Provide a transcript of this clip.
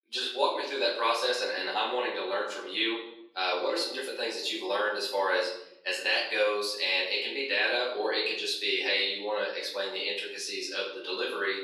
just walk me through that process. And, and I'm wanting to learn from you uh, what are some different things that you've learned as far as, as that goes? And it can be data or it can just be, hey, you want to explain the intricacies of the delivery